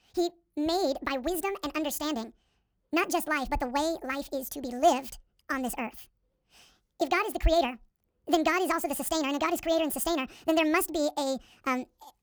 he made by wisdom and understanding not just life but the way life is to be lived on this earth if god is the creator then god is also the sustainer and if god is creator and sustainer then there must be a um,